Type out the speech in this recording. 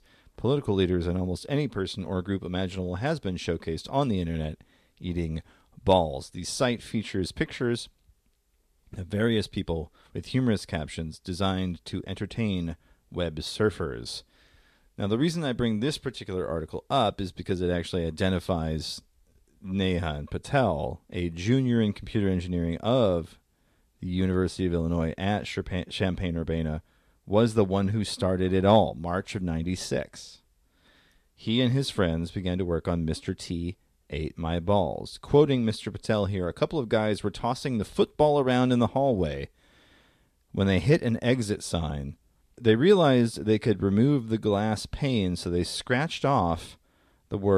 political leaders and almost any person or group imaginable has been showcased on the internet eating balls. The site features pictures of various people with humorous captions designed to entertain web surfers. Now the reason I bring this particular article up is because it actually identifies Nehan Patel, a junior in computer engineering of the University of Illinois at Champaign Urbana, was the one who started it all, March of 96. He and his friends began to work on Mr. T ate my balls. Quoting Mr. Patel here, a couple of guys were tossing the football around in the hallway when they hit an exit sign they realized they could remove the glass pane so they scratched off the